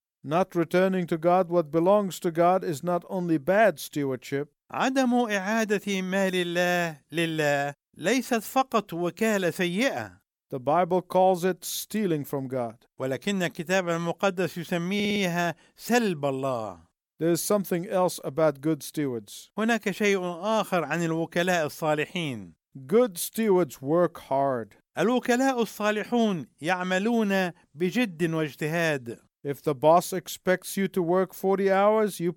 not returning to god what belongs to god is not only bad stewardship عدم اعاده مال الله لله ليست فقط وكاله سيئه The Bible calls it stealing from God. ولكن الكتاب المقدس يسميها سلب الله. There's something else about good stewards. هناك شيء آخر عن الوكلاء الصالحين. Good stewards work hard. الوكلاء الصالحون يعملون بجد واجتهاد. If the boss expects you to work 40 hours, you